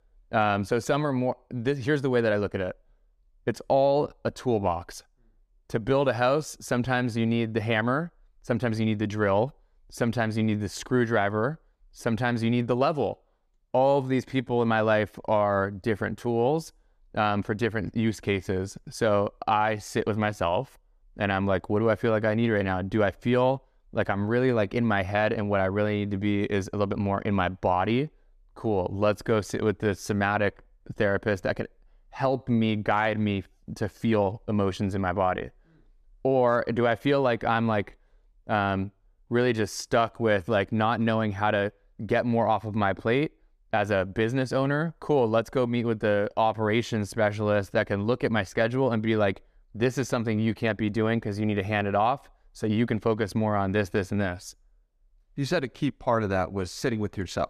um, so some are more this here's the way that i look at it it's all a toolbox to build a house, sometimes you need the hammer, sometimes you need the drill, sometimes you need the screwdriver, sometimes you need the level. all of these people in my life are different tools um, for different use cases. so i sit with myself and i'm like, what do i feel like i need right now? do i feel like i'm really like in my head and what i really need to be is a little bit more in my body? cool. let's go sit with the somatic therapist that could help me guide me to feel emotions in my body or do i feel like i'm like um, really just stuck with like not knowing how to get more off of my plate as a business owner cool let's go meet with the operations specialist that can look at my schedule and be like this is something you can't be doing because you need to hand it off so you can focus more on this this and this you said a key part of that was sitting with